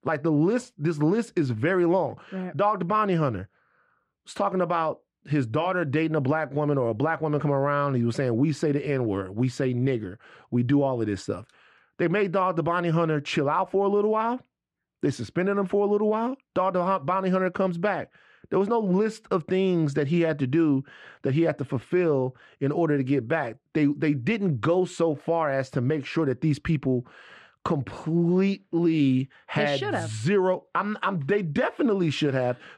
like the list, this list is very long. Yeah. Dog the Bounty Hunter was talking about. His daughter dating a black woman or a black woman come around. He was saying, "We say the n word. We say nigger. We do all of this stuff." They made Dog the Bonnie Hunter chill out for a little while. They suspended him for a little while. Dog the Bonnie Hunter comes back. There was no list of things that he had to do that he had to fulfill in order to get back. They they didn't go so far as to make sure that these people. Completely had they zero. I'm, I'm, they definitely should have.